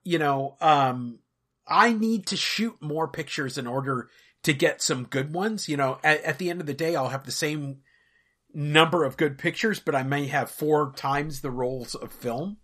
you know, um, I need to shoot more pictures in order to get some good ones. You know, at, at the end of the day, I'll have the same number of good pictures, but I may have four times the rolls of film.